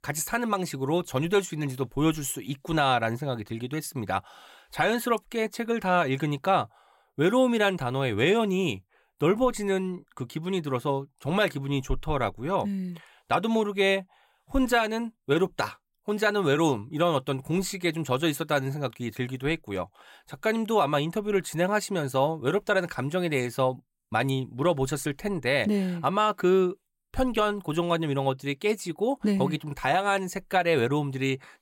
같이 사는 방식으로 전유될 수 있는지도 보여 줄수 있구나라는 생각이 들기도 했습니다. 자연스럽게 책을 다 읽으니까 외로움이란 단어의 외연이 넓어지는 그 기분이 들어서 정말 기분이 좋더라고요. 음. 나도 모르게 혼자는 외롭다. 혼자는 외로움 이런 어떤 공식에 좀 젖어 있었다는 생각이 들기도 했고요. 작가님도 아마 인터뷰를 진행하시면서 외롭다라는 감정에 대해서 많이 물어보셨을 텐데 네. 아마 그 편견 고정관념 이런 것들이 깨지고 네. 거기 좀 다양한 색깔의 외로움들이